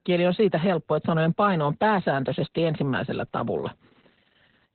on siitä helppo, että sanojen paino on pääsääntöisesti ensimmäisellä tavulla.